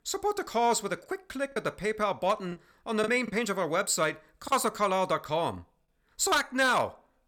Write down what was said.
support the cause with a quick click of the PayPal button on the main page of our website, Cars So act now,